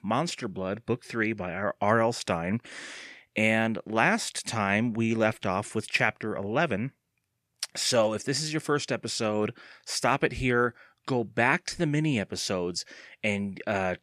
Monster Blood, Book Three by R.L. Stein. And last time we left off with Chapter 11. So if this is your first episode, stop it here. Go back to the mini episodes and, uh,